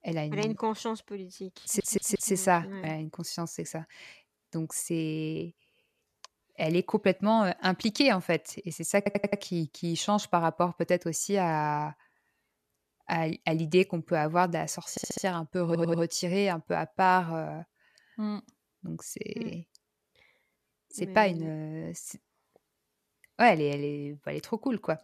Elle, a une... elle a une conscience politique. C'est ouais. ça. Ouais. Elle a une conscience, c'est ça. Donc, c'est... Elle est complètement euh, impliquée en fait. Et c'est ça qui, qui change par rapport peut-être aussi à, à, à l'idée qu'on peut avoir de la sorcière un peu retirée, un peu à part. Euh... Mm. Donc c'est. Mm. C'est Mais... pas une. C'est... Ouais, elle est, elle, est... Bah, elle est trop cool quoi.